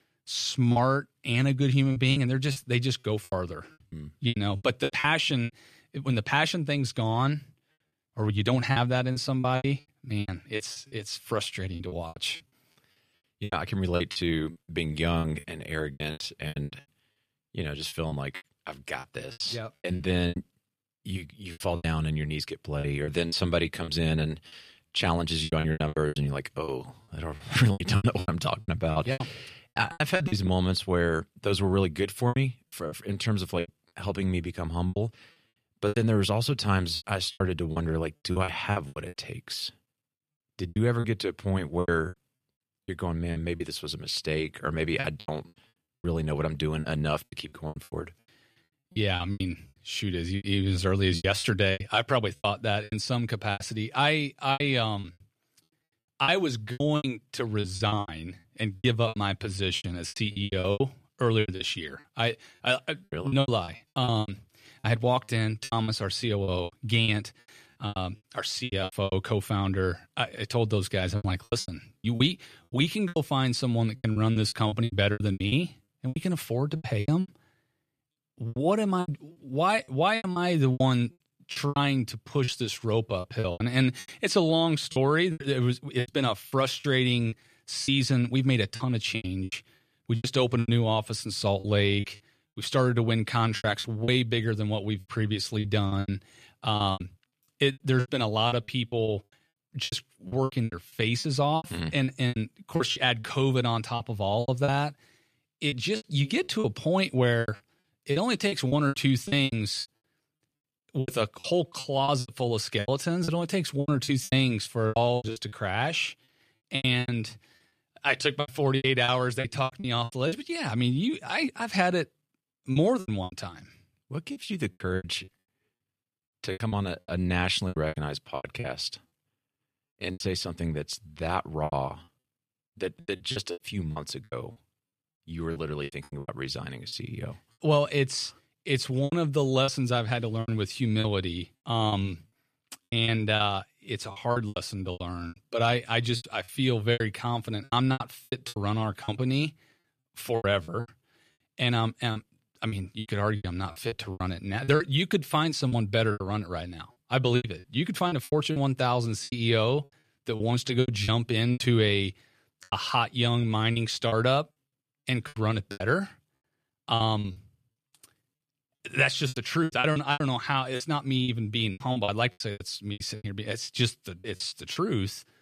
smart and a good human being and they're just they just go farther. Mm. You know, but the passion when the passion thing's gone or you don't have that in somebody, man, it's it's frustrating to watch. You know, I can relate to being young and arrogant and you know, just feeling like I've got this, yep. and then you you fall down and your knees get bloody, or then somebody comes in and challenges you on your numbers, and you're like, "Oh, I don't really don't know what I'm talking about." Yeah, I've had these moments where those were really good for me for, in terms of like helping me become humble. But then there was also times I started to wonder, like, do I have what it takes? Did you ever get to a point where you're going, man? Maybe this was a mistake, or maybe I don't really know what I'm doing enough to keep going forward. Yeah, I mean, shoot, even as early as yesterday, I probably thought that in some capacity. I, I, um, I was going to resign and give up my position as CEO earlier this year. I, I really I, no lie. Um, I had walked in, Thomas, our COO, Gant, um, our CFO, co-founder. I, I told those guys, I'm like, listen, you we, we can go find someone that can run this company better than me, and we can afford to pay them what am i why why am i the one trying to push this rope uphill and and it's a long story it was it's been a frustrating season we've made a ton of change we just opened a new office in salt lake we've started to win contracts way bigger than what we've previously done um it there's been a lot of people just working their faces off mm-hmm. and and of course you add covid on top of all of that it just you get to a point where it only takes one or two things with a whole closet full of skeletons, it only takes one or two things for it all just to crash. And I took my forty eight hours, they talked me off the ledge. But yeah, I mean, you I, I've had it more than one time. What gives you the courage to come on a, a nationally recognized podcast and say something that's that raw that, that just a few months ago you were literally thinking about resigning as CEO? Well, it's it's one of the lessons I've had to learn with humility. Um, and uh, it's a hard lesson to learn, but I I just I feel very confident I'm not fit to run our company forever. And I'm um, I mean, you could argue I'm not fit to run it now. There, you could find someone better to run it right now. I believe it. You could find a Fortune 1000 CEO that wants to go jump into a a hot young mining startup and could run it better. Um that's just the truth. I don't. I don't know how. It's not me even being humble. I'd like to say that's me sitting here. Being, it's just the. It's the truth.